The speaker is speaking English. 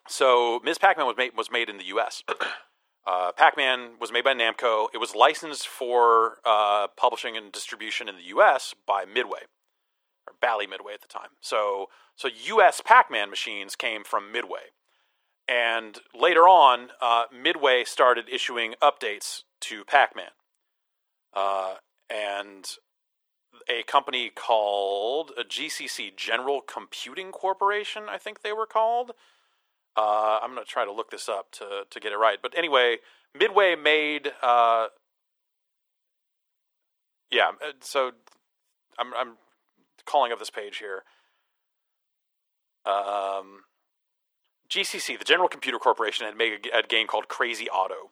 so miss pac-man was made was made in the us uh pac-man was made by namco it was licensed for uh publishing and distribution in the us by midway or bally midway at the time so so us pac-man machines came from midway and later on uh midway started issuing updates to pac-man uh and a company called a GCC general computing corporation. I think they were called, uh, I'm going to try to look this up to, to get it right. But anyway, Midway made, uh, yeah. So I'm, I'm calling up this page here. Um, GCC, the general computer corporation had made a, a game called crazy auto.